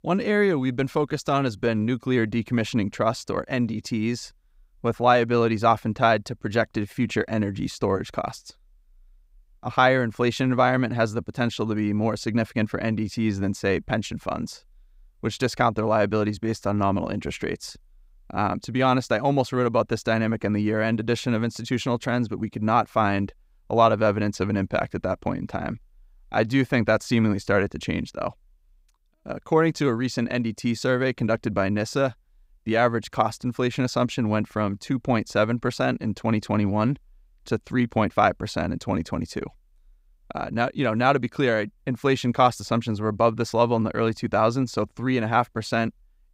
One area we've been focused on has been nuclear decommissioning trusts, or NDTs, with liabilities often tied to projected future energy storage costs. A higher inflation environment has the potential to be more significant for NDTs than, say, pension funds. Which discount their liabilities based on nominal interest rates. Um, to be honest, I almost wrote about this dynamic in the year end edition of Institutional Trends, but we could not find a lot of evidence of an impact at that point in time. I do think that seemingly started to change, though. According to a recent NDT survey conducted by NISA, the average cost inflation assumption went from 2.7% in 2021 to 3.5% in 2022. Uh, now you know. Now to be clear, inflation cost assumptions were above this level in the early 2000s. So three and a half percent,